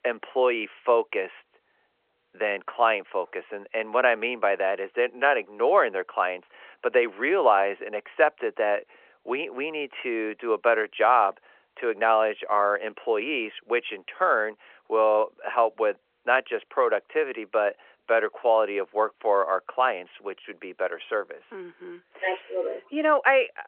employee focused than client focused, and and what I mean by that is they're not ignoring their clients, but they realize and accept it that we we need to do a better job. To acknowledge our employees, which in turn will help with not just productivity, but better quality of work for our clients, which would be better service. Mm-hmm. Absolutely. You know, I